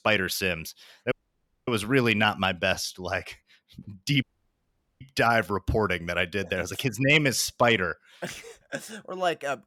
Sims. That was really not my best like deep dive reporting that I did there. I was like, his name is Spider. or like